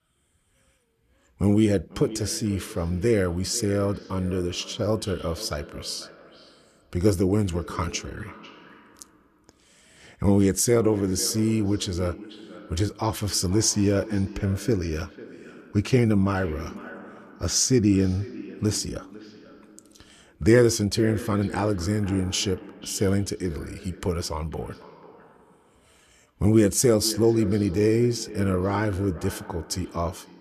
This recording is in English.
When we had put to sea from there we sailed under the shelter of Cyprus because the winds were contrary. And when we had sailed over the sea which is a which is off of Cilicia and Pamphylia we came to Myra a city in Lycia there, the centurion found an Alexandrian ship sailing to Italy. He put us on board. When we had sailed slowly many days and arrived with difficulty off